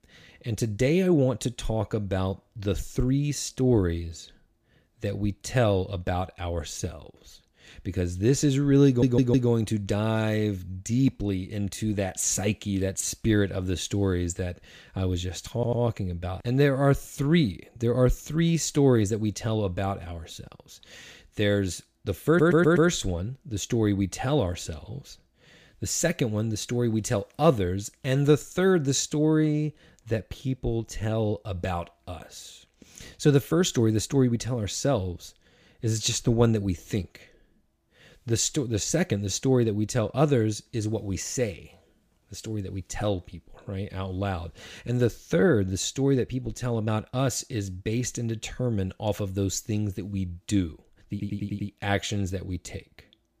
And today I want to talk about the three stories that we tell about ourselves, because this is really going to dive deeply into that psyche, that spirit of the stories that I was just talking about. And there are three, there are three stories that we tell about ourselves. There's the first one, the story we tell ourselves. The second one, the story we tell others. And the third, the story that people tell about us. So, the first story, the story we tell ourselves, is just the one that we think. The, sto- the second, the story that we tell others, is what we say, the story that we tell people, right, out loud. And the third, the story that people tell about us, is based and determined off of those things that we do, the actions that we take.